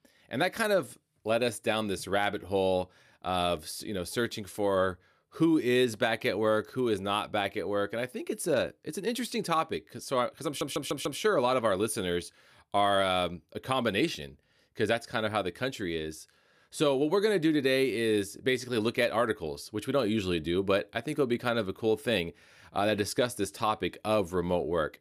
And that kind of led us down this rabbit hole of, you know, searching for who is back at work? who is not back at work? And I think it's a it's an interesting topic because so I'm sure a lot of our listeners are um, a combination because that's kind of how the country is. So what we're gonna do today is basically look at articles, which we don't usually do, but I think it'll be kind of a cool thing uh, that discuss this topic of remote work